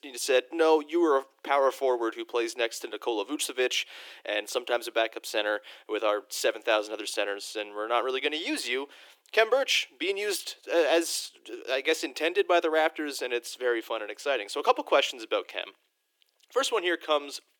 you know, said, "No, you are a power forward who plays next to Nikola Vucevic, and sometimes a backup center with our seven thousand other centers, and we're not really going to use you." Kem Birch being used as I guess intended by the Raptors, and it's very fun and exciting. So, a couple questions about Kem. First one here comes